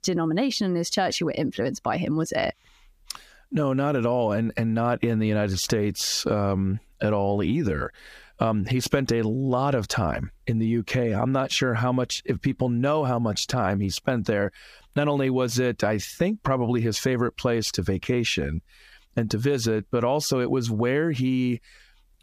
denomination and his church who were influenced by him, was it? No, not at all, and and not in the United States um at all either. Um, he spent a lot of time in the UK. I'm not sure how much, if people know how much time he spent there. Not only was it, I think, probably his favorite place to vacation and to visit, but also it was where he